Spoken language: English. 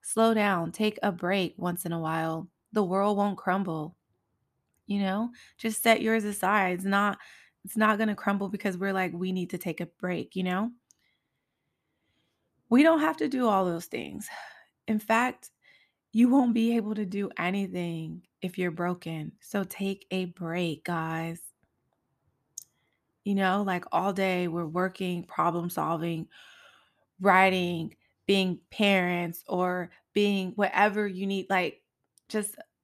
Slow down. Take a break once in a while. The world won't crumble. You know, just set yours aside. it's not it's not gonna crumble because we're like, we need to take a break, you know? We don't have to do all those things. In fact, you won't be able to do anything if you're broken. So take a break, guys. you know, like all day we're working, problem solving, writing, being parents or being whatever you need, like just